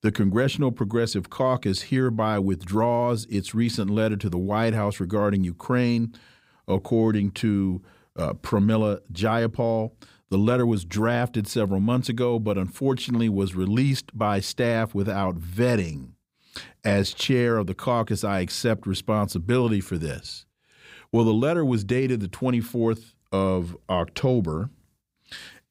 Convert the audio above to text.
The Congressional Progressive Caucus hereby withdraws its recent letter to the White House regarding Ukraine, according to uh, Pramila Jayapal. The letter was drafted several months ago, but unfortunately was released by staff without vetting. As chair of the caucus, I accept responsibility for this. Well, the letter was dated the 24th of October,